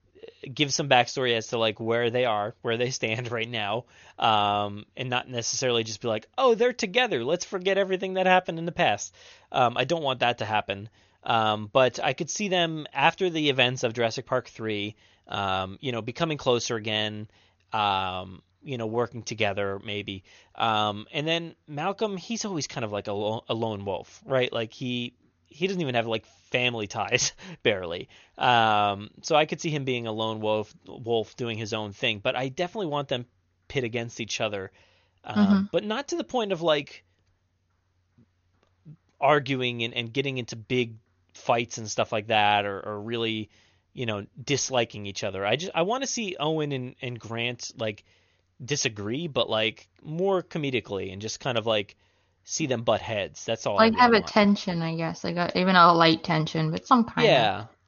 give some backstory as to like where they are, where they stand right now, um, and not necessarily just be like, "Oh, they're together." Let's forget everything that happened in the past. Um, I don't want that to happen, um, but I could see them after the events of Jurassic Park three, um, you know, becoming closer again, um, you know, working together maybe. Um, and then Malcolm, he's always kind of like a, lo- a lone wolf, right? Like he. He doesn't even have like family ties, barely. Um, so I could see him being a lone wolf, wolf doing his own thing. But I definitely want them pit against each other, um, mm-hmm. but not to the point of like arguing and and getting into big fights and stuff like that, or or really, you know, disliking each other. I just I want to see Owen and and Grant like disagree, but like more comedically and just kind of like. See them butt heads. That's all like I really have want. a tension. I guess I like got even a light tension, but some kind yeah. of yeah,